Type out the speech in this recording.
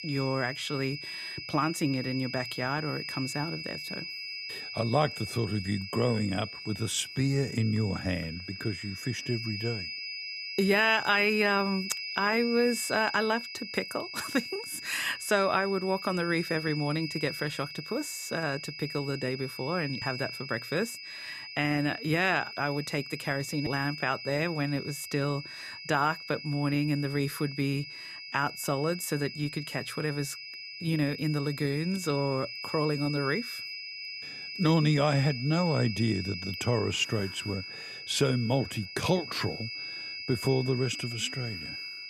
you're actually planting it in your backyard or it comes out of there so I like the thought of you growing up with a spear in your hand because you fished every day yeah I um I was uh, I loved to pickle things. So I would walk on the reef every morning to get fresh octopus uh, to pickle the day before and have that for breakfast. And uh, yeah, I would take the kerosene lamp out there when it was still dark but morning and the reef would be out solid so that you could catch whatever's you know in the lagoons or crawling on the reef. Norni, I had no idea that the Torres Straits were so multicultural before the rest of Australia